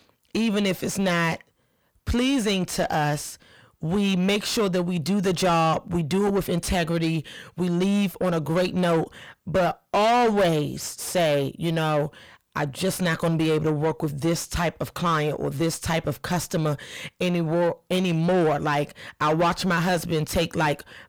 even if it's not pleasing to us, we make sure that we do the job, we do it with integrity, we leave on a great note, but always say, you know. I just not going to be able to work with this type of client or this type of customer anymore like I watch my husband take like